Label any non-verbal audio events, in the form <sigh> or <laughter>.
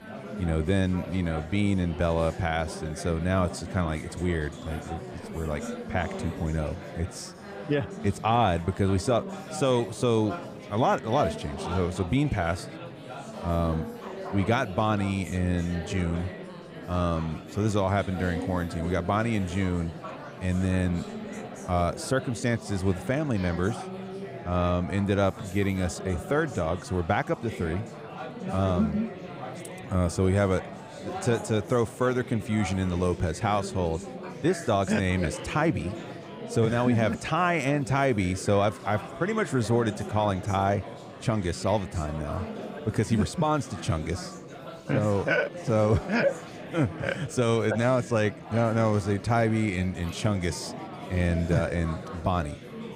you know then you know bean and bella passed and so now it's kind of like it's weird like we're it's, we're like pack 2.0 it's yeah it's odd because we saw so so a lot a lot has changed so so bean passed um, we got Bonnie in June um, so this all happened during quarantine we got Bonnie in June and then uh, circumstances with family members um, ended up getting us a third dog, so we're back up to three. Um, uh, so we have a to, to throw further confusion in the Lopez household. This dog's <laughs> name is Tybee, so now we have Ty and Tybee. So I've I've pretty much resorted to calling Ty Chungus all the time now because he responds to Chungus. So so <laughs> so now it's like now no, it was a Tybee and and Chungus. And uh, <laughs> and Bonnie,